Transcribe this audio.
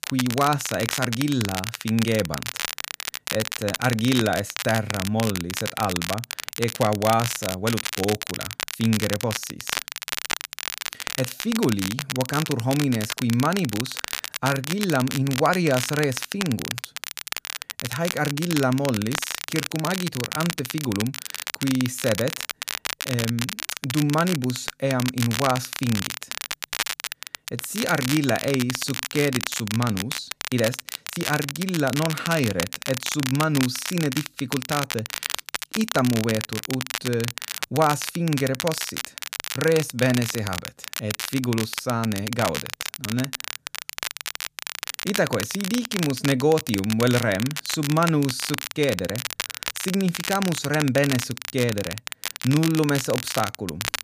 qui vasa ex argilla fingebant, et argilla est terra mollis et alba, e qua vasa velut pocula fingere possis. Et figuli vocantur homines qui manibus argillam in varias res fingunt. Et haec argilla mollis, circum agitur ante figulum, qui sedet, em, dum manibus eam in vas fingit. Et si argilla ei succedit sub manus, id est, si argilla non haeret, et sub manus sine difficultate, ita movetur ut vas fingere possit, res bene se habet, et figulus sane gaudet, nonne? Itaque, si dicimus negotium vel rem sub manus succedere, significamus rem bene succedere, nullum es obstaculum,